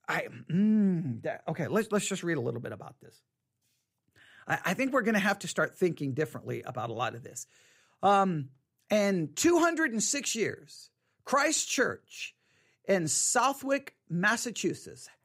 I, I, mm, okay. Let's let's just read a little bit about this. I, I think we're going to have to start thinking differently about a lot of this. Um, in 206 years, Christ Church in Southwick, Massachusetts,